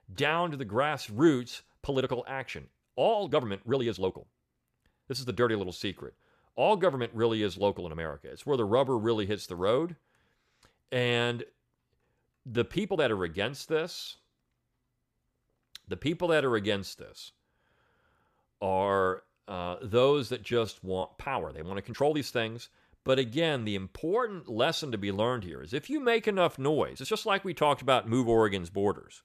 down to the grassroots political action. All government really is local. This is the dirty little secret. All government really is local in America. It's where the rubber really hits the road. And The people that are against this, the people that are against this are uh, those that just want power. They want to control these things. But again, the important lesson to be learned here is if you make enough noise, it's just like we talked about Move Oregon's Borders.